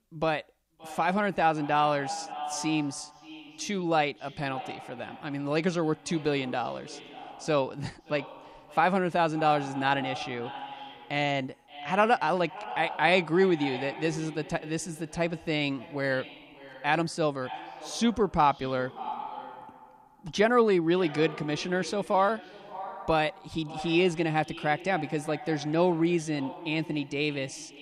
but $500000 seems too light a penalty for them. I mean, the Lakers are worth two billion dollars, so like five hundred thousand dollars is not an issue. And I don't know. I like I, I. agree with you that this is the t- this is the type of thing where Adam Silver, super popular, generally really good commissioner so far, but he he is gonna have to crack down because like there's no reason Anthony Davis